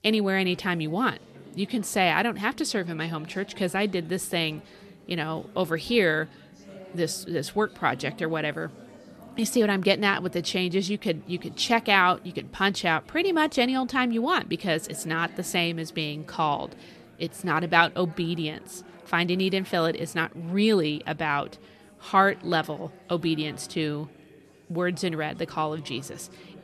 anywhere anytime you want you can say i don't have to serve in my home church because i did this thing you know over here this this work project or whatever you see what i'm getting at with the changes you could you could check out you can punch out pretty much any old time you want because it's not the same as being called it's not about obedience Find a need and fill it is not really about heart level obedience to words in red, the call of Jesus.